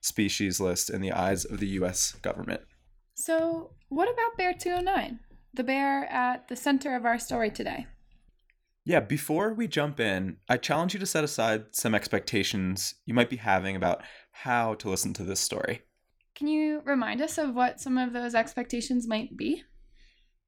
species list in the eyes of the US government. So, what about Bear 209, the bear at the center of our story today? Yeah, before we jump in, I challenge you to set aside some expectations you might be having about how to listen to this story. Can you remind us of what some of those expectations might be?